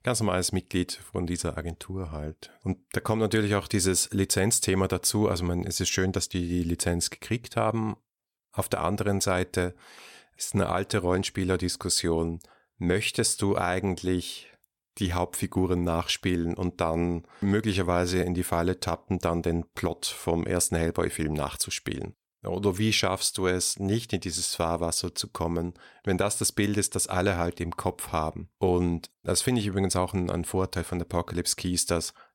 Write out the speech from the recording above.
ganz normales Mitglied von dieser Agentur halt. Und da kommt natürlich auch dieses Lizenzthema dazu. Also man, es ist schön, dass die die Lizenz gekriegt haben. Auf der anderen Seite ist eine alte Rollenspieler-Diskussion. Möchtest du eigentlich die Hauptfiguren nachspielen und dann möglicherweise in die Falle tappen, dann den Plot vom ersten Hellboy-Film nachzuspielen? Oder wie schaffst du es, nicht in dieses Fahrwasser zu kommen, wenn das das Bild ist, das alle halt im Kopf haben? Und das finde ich übrigens auch ein Vorteil von Apocalypse Keys, dass